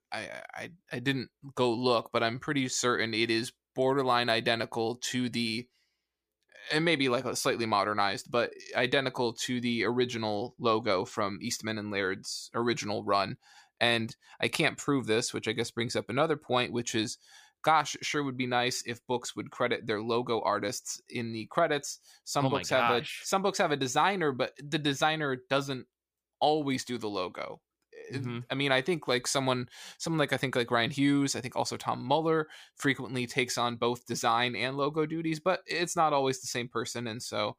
I, I, I didn't go look, but I'm pretty certain it is borderline identical to the. It may be like a slightly modernized, but identical to the original logo from Eastman and Laird's original run, and I can't prove this, which I guess brings up another point, which is, gosh, it sure would be nice if books would credit their logo artists in the credits. Some oh books have a, some books have a designer, but the designer doesn't always do the logo. Mm-hmm. I mean, I think like someone, someone like I think like Ryan Hughes. I think also Tom Muller frequently takes on both design and logo duties, but it's not always the same person, and so